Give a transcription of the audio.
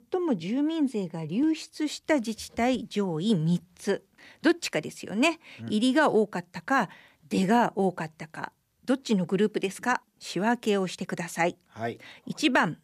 も住民税が流出した自治体上位3つどっちかですよね、うん、入りが多かったか出が多かったかどっちのグループですか仕分けをしてください、はい、1番